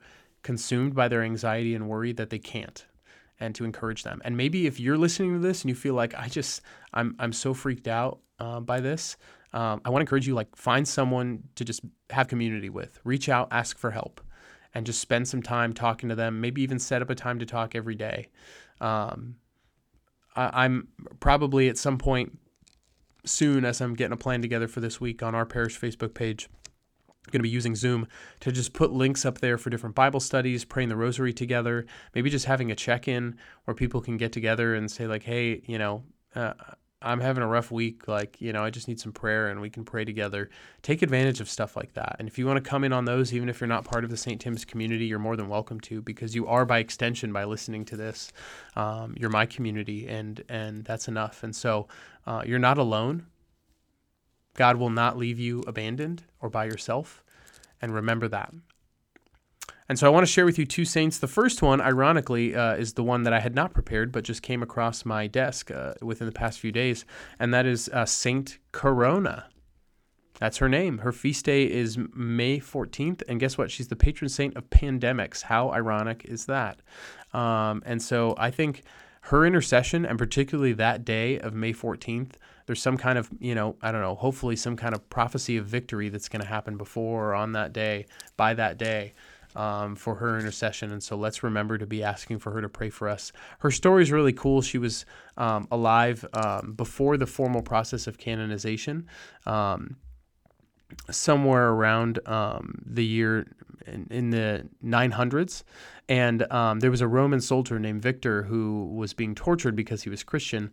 consumed by their anxiety and worry that they can't, and to encourage them. And maybe if you're listening to this and you feel like I just I'm I'm so freaked out uh, by this, um, I want to encourage you like find someone to just have community with, reach out, ask for help, and just spend some time talking to them. Maybe even set up a time to talk every day. Um, I, I'm probably at some point soon as I'm getting a plan together for this week on our parish Facebook page, gonna be using Zoom to just put links up there for different Bible studies, praying the rosary together, maybe just having a check in where people can get together and say, like, hey, you know, uh i'm having a rough week like you know i just need some prayer and we can pray together take advantage of stuff like that and if you want to come in on those even if you're not part of the st Tim's community you're more than welcome to because you are by extension by listening to this um, you're my community and and that's enough and so uh, you're not alone god will not leave you abandoned or by yourself and remember that and so, I want to share with you two saints. The first one, ironically, uh, is the one that I had not prepared, but just came across my desk uh, within the past few days. And that is uh, Saint Corona. That's her name. Her feast day is May 14th. And guess what? She's the patron saint of pandemics. How ironic is that? Um, and so, I think her intercession, and particularly that day of May 14th, there's some kind of, you know, I don't know, hopefully some kind of prophecy of victory that's going to happen before or on that day, by that day. Um, for her intercession. And so let's remember to be asking for her to pray for us. Her story is really cool. She was um, alive um, before the formal process of canonization, um, somewhere around um, the year in, in the 900s. And um, there was a Roman soldier named Victor who was being tortured because he was Christian.